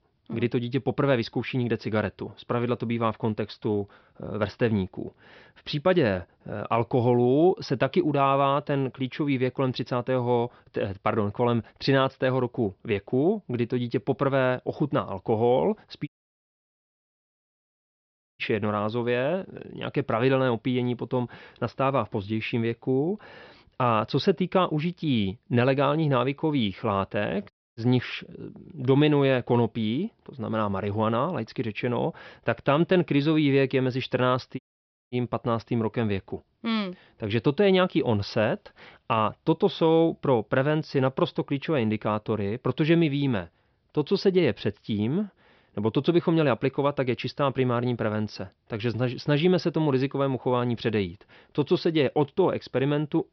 Kdy to dítě poprvé vyzkouší někde cigaretu? Zpravidla to bývá v kontextu vrstevníků. V případě alkoholu se taky udává ten klíčový věk kolem, 30, pardon, kolem 13. roku věku, kdy to dítě poprvé ochutná alkohol, spíše jednorázově. Nějaké pravidelné opíjení potom nastává v pozdějším věku. A co se týká užití nelegálních návykových látek, z nichž dominuje konopí, to znamená marihuana, laicky řečeno, tak tam ten krizový věk je mezi 14. a 15. rokem věku. Hmm. Takže toto je nějaký onset, a toto jsou pro prevenci naprosto klíčové indikátory, protože my víme, to, co se děje předtím nebo to, co bychom měli aplikovat, tak je čistá primární prevence. Takže snažíme se tomu rizikovému chování předejít. To, co se děje od toho experimentu,